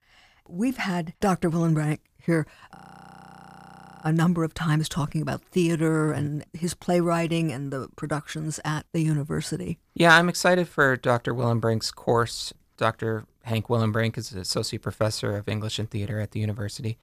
We've had Dr. Willenbrink here a number of times talking about theater and his playwriting and the productions at the university. Yeah, I'm excited for Dr. Willenbrink's course. Dr. Hank Willembrink is an associate professor of English and Theater at the university